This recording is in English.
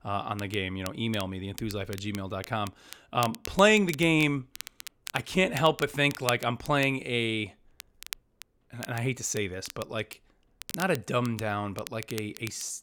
uh, on the game you know email me the at gmail.com um, playing the game i can't help but think like i'm playing a and i hate to say this but like not a dumb down but like a, a